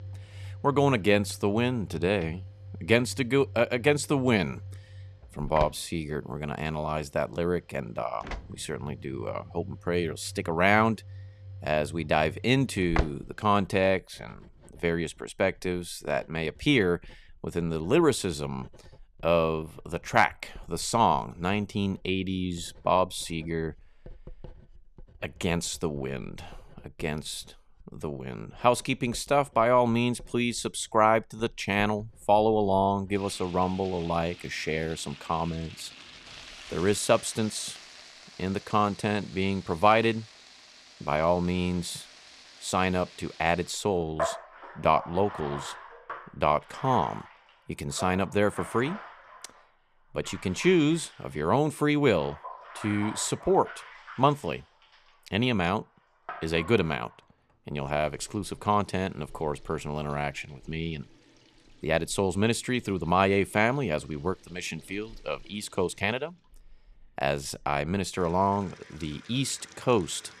We're going against the wind today. Against the go- uh, against the wind from Bob Seegert. We're going to analyze that lyric, and uh, we certainly do uh, hope and pray you'll stick around as we dive into the context and the various perspectives that may appear within the lyricism of the track, the song, 1980s Bob Seger Against the Wind, Against the Wind. Housekeeping stuff, by all means please subscribe to the channel, follow along, give us a rumble, a like, a share, some comments. There is substance in the content being provided. By all means sign up to addedsouls.locals.com. You can sign up there for free but you can choose of your own free will to support monthly any amount is a good amount and you'll have exclusive content and of course personal interaction with me and the added souls ministry through the maya family as we work the mission field of east coast canada as i minister along the east coast